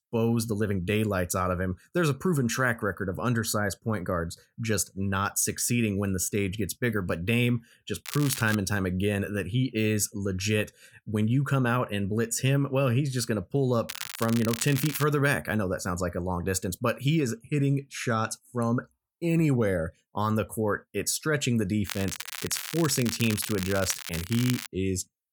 the living daylights out of him. There's a proven track record of undersized point guards just not succeeding when the stage gets bigger. But Dame just proves time and time again that he is legit. When you come out and blitz him, well, he's just going to pull up from, you know, 10 feet further back. I know that sounds like a long distance, but he is hitting shots from anywhere on the court. It's stretching the defense, it's forcing teams to adjust, and he is